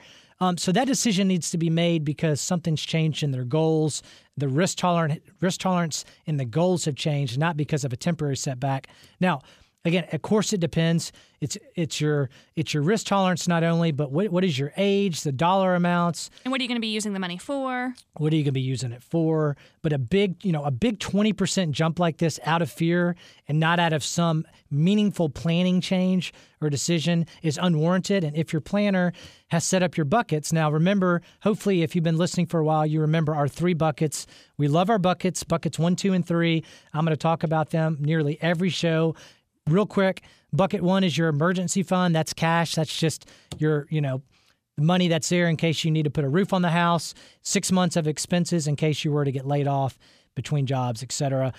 Um, so that decision needs to be made because something's changed in their goals, the risk tolerance, risk tolerance, and the goals have changed, not because of a temporary setback. Now. Again, of course it depends. It's it's your it's your risk tolerance not only, but what, what is your age, the dollar amounts, and what are you going to be using the money for? What are you going to be using it for? But a big, you know, a big 20% jump like this out of fear and not out of some meaningful planning change or decision is unwarranted and if your planner has set up your buckets, now remember, hopefully if you've been listening for a while, you remember our three buckets. We love our buckets, buckets 1, 2 and 3. I'm going to talk about them nearly every show. Real quick, bucket one is your emergency fund. That's cash. That's just your you know money that's there in case you need to put a roof on the house, six months of expenses in case you were to get laid off between jobs, et cetera.